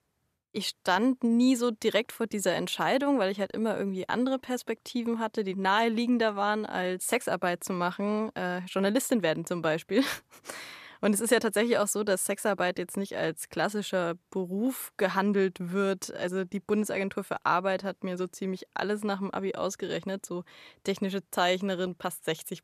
ich stand nie so direkt vor dieser Entscheidung, weil ich halt immer irgendwie andere Perspektiven hatte, die naheliegender waren, als Sexarbeit zu machen, äh, Journalistin werden zum Beispiel. Und es ist ja tatsächlich auch so, dass Sexarbeit jetzt nicht als klassischer Beruf gehandelt wird. Also, die Bundesagentur für Arbeit hat mir so ziemlich alles nach dem Abi ausgerechnet. So technische Zeichnerin passt 60